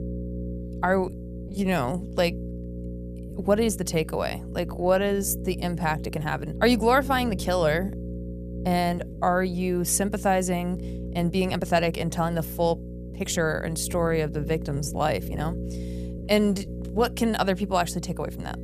Are you know like what is the takeaway? Like what is the impact it can have? And are you glorifying the killer? And are you sympathizing and being empathetic and telling the full picture and story of the victim's life, you know? And what can other people actually take away from that?